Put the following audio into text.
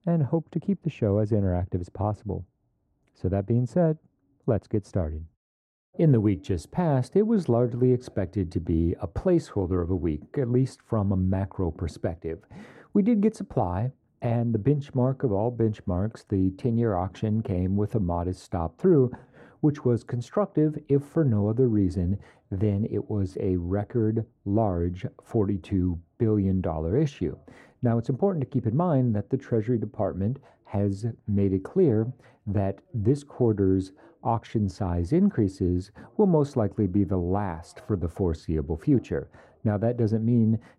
and hope to keep the show as interactive as possible. So, that being said, let's get started in the week just passed it was largely expected to be a placeholder of a week at least from a macro perspective we did get supply and the benchmark of all benchmarks the 10 year auction came with a modest stop through which was constructive if for no other reason than it was a record large 42 Billion dollar issue. Now it's important to keep in mind that the Treasury Department has made it clear that this quarter's auction size increases will most likely be the last for the foreseeable future. Now that doesn't mean